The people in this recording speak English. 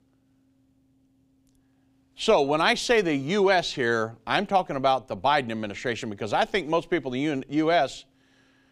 So when I say the U.S. here, I'm talking about the Biden administration because I think most people in the U.S.